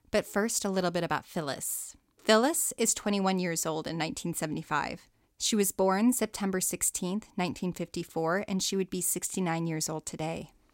but first a little bit about phyllis phyllis is 21 years old in 1975 she was born September 16, 1954, and she would be 69 years old today.